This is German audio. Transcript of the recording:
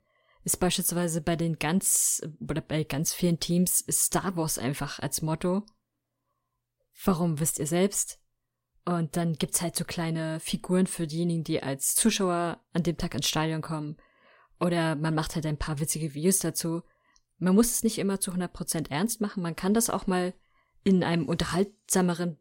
ist beispielsweise bei den ganz oder bei ganz vielen Teams Star Wars einfach als Motto. Warum wisst ihr selbst? Und dann gibt es halt so kleine Figuren für diejenigen, die als Zuschauer an dem Tag ins Stadion kommen. Oder man macht halt ein paar witzige Videos dazu. Man muss es nicht immer zu 100 ernst machen. Man kann das auch mal in einem unterhaltsameren